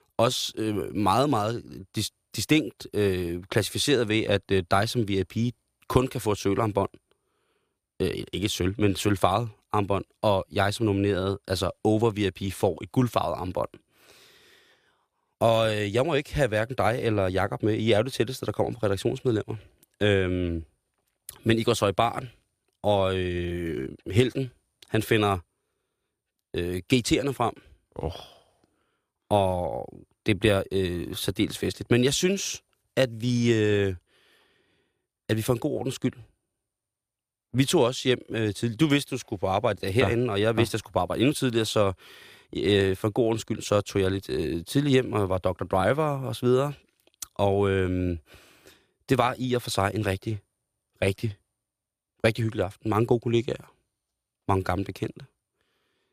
Også øh, meget, meget dis- distinkt øh, klassificeret ved, at øh, dig som VIP kun kan få et bånd. Ikke sølv, men sølfarvet armbånd. Og jeg som nomineret altså over VIP, får et guldfarvet armbånd. Og jeg må ikke have hverken dig eller Jakob med. I er jo det tætteste, der kommer på redaktionsmedlemmer. Øhm, men I går så i barn. Og øh, helten, han finder øh, GT'erne frem. Oh. Og det bliver øh, særdeles festligt. Men jeg synes, at vi, øh, at vi får en god ordens skyld. Vi tog også hjem øh, tidligt. Du vidste, du skulle på arbejde herinde, ja, og jeg ja. vidste, jeg skulle på arbejde endnu tidligere, så øh, for god undskyld, så tog jeg lidt øh, tidligt hjem, og var Dr. Driver og så videre. Og øh, det var i og for sig en rigtig, rigtig, rigtig hyggelig aften. Mange gode kollegaer. Mange gamle bekendte.